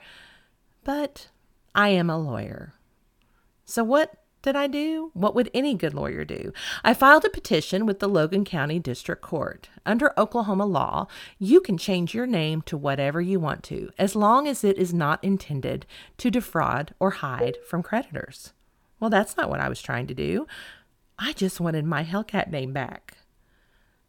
But I am a lawyer. So what did I do? What would any good lawyer do? I filed a petition with the Logan County District Court. Under Oklahoma law, you can change your name to whatever you want to, as long as it is not intended to defraud or hide from creditors. Well, that's not what I was trying to do. I just wanted my Hellcat name back.